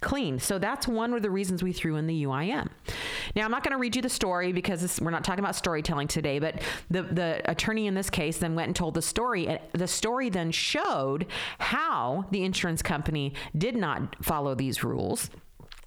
clean. So that's one of the reasons we threw in the UIM now i'm not going to read you the story because this, we're not talking about storytelling today but the, the attorney in this case then went and told the story the story then showed how the insurance company did not follow these rules